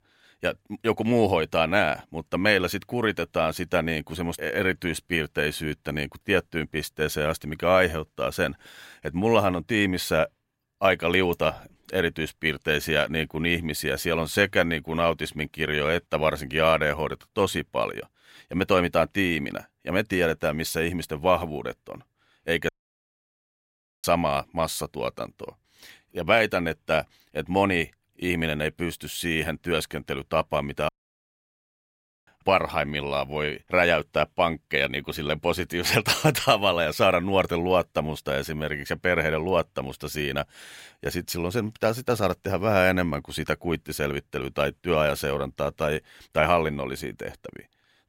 Ja joku muu hoitaa nämä, mutta meillä sitten kuritetaan sitä niin semmoista erityispiirteisyyttä niin tiettyyn pisteeseen asti, mikä aiheuttaa sen. Että mullahan on tiimissä aika liuta erityispiirteisiä niin kuin ihmisiä. Siellä on sekä niin autismin kirjo että varsinkin ADHD tosi paljon. Ja me toimitaan tiiminä ja me tiedetään, missä ihmisten vahvuudet on, eikä samaa massatuotantoa. Ja väitän, että, että moni ihminen ei pysty siihen työskentelytapaan, mitä parhaimmillaan voi räjäyttää pankkeja niin kuin positiivisella tavalla ja saada nuorten luottamusta esimerkiksi ja perheiden luottamusta siinä. Ja sitten silloin sen pitää sitä saada tehdä vähän enemmän kuin sitä kuittiselvittelyä tai työajaseurantaa tai, tai hallinnollisia tehtäviä.